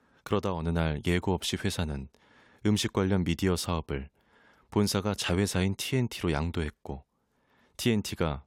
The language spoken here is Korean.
그러다 어느 날 예고 없이 회사는 음식 관련 미디어 사업을 본사가 자회사인 TNT로 양도했고, TNT가